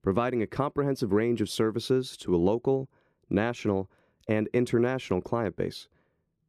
providing a comprehensive range of services to a local, national, and international client base.